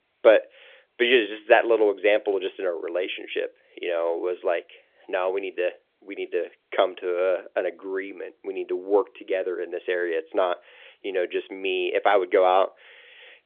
but but just that little example, just in a relationship, you know, was like no we need to we need to come to a, an agreement we need to work together in this area it's not you know just me if i would go out